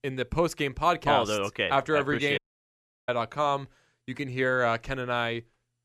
in the post-game podcast Although, okay. after every game WEI.com. You can hear uh, Ken and I